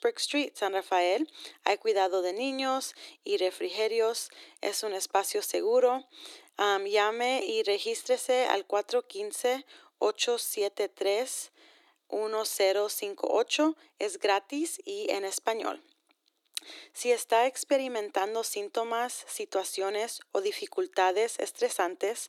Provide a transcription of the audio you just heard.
Street, San Rafael. Hay cuidado de niños y refrigerios. Es un espacio seguro. Um, llame y regístrese al 415-873-1058. Es gratis y en español. Si está experimentando síntomas, situaciones o dificultades estresantes